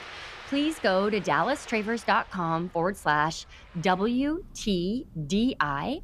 Please go to dallastravers.com forward slash WTDI.